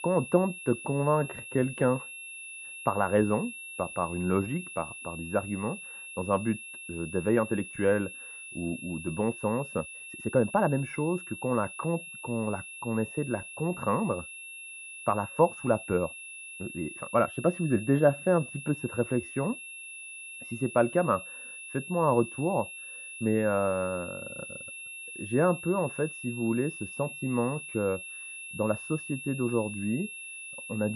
quand on tente de convaincre quelqu'un par la raison, par une logique, par, par des arguments, dans un but d'éveil intellectuel ou, ou de bon sens, c'est quand même pas la même chose que qu'on essaie de la contraindre par la force ou la peur. Et, enfin, voilà. Je ne sais pas si vous avez déjà fait un petit peu cette réflexion. Si ce n'est pas le cas, ben, faites-moi un retour. Mais euh, j'ai un peu, en fait, si vous voulez, ce sentiment que dans la société d'aujourd'hui, on a